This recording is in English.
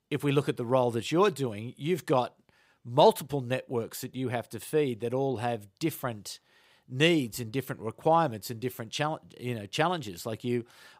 if we look at the role that you're doing you've got multiple networks that you have to feed that all have different needs and different requirements and different challenge, you know challenges like you